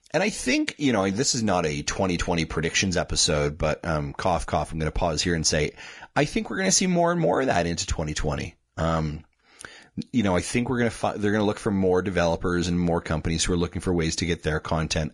And I think you know this is not a 2020 predictions episode, but um, cough, cough. I'm going to pause here and say, I think we're going to see more and more of that into 2020. Um, you know, I think we're going to fi- they're going to look for more developers and more companies who are looking for ways to get their content